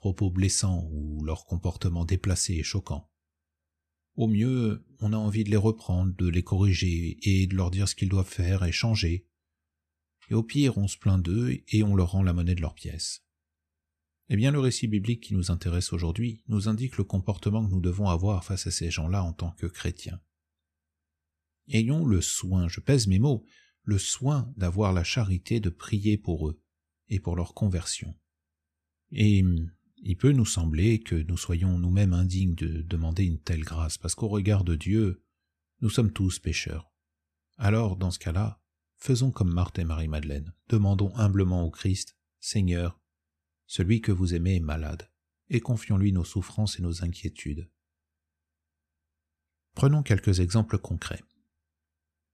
blessants ou leurs comportements déplacés et choquants. Au mieux, on a envie de les reprendre, de les corriger et de leur dire ce qu'ils doivent faire et changer. Et au pire, on se plaint d'eux et on leur rend la monnaie de leurs pièces. Eh bien le récit biblique qui nous intéresse aujourd'hui nous indique le comportement que nous devons avoir face à ces gens là en tant que chrétiens. Ayons le soin je pèse mes mots le soin d'avoir la charité de prier pour eux et pour leur conversion. Et il peut nous sembler que nous soyons nous mêmes indignes de demander une telle grâce, parce qu'au regard de Dieu, nous sommes tous pécheurs. Alors, dans ce cas là, faisons comme Marthe et Marie Madeleine, demandons humblement au Christ, Seigneur, celui que vous aimez est malade, et confions-lui nos souffrances et nos inquiétudes. Prenons quelques exemples concrets.